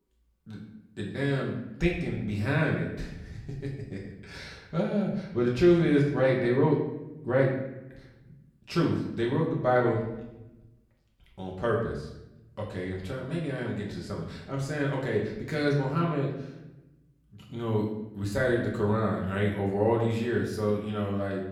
the, the damn thinking behind it. uh, but the truth is, right, they wrote, right, truth they wrote the bible on purpose okay i'm trying maybe i am getting to something i'm saying okay because muhammad you know recited the quran right over all these years so you know